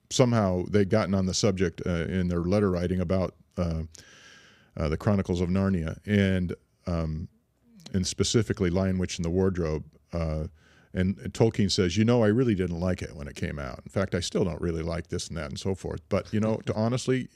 somehow they'd gotten on the subject uh, in their letter writing about uh, uh, the chronicles of narnia and um, and specifically lion witch in the wardrobe uh, and tolkien says you know i really didn't like it when it came out in fact i still don't really like this and that and so forth but you know to honestly